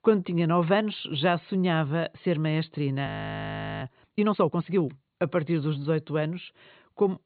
Quando tinha nove anos, já sonhava ser maestrina e não só o conseguiu a partir dos 18 anos, como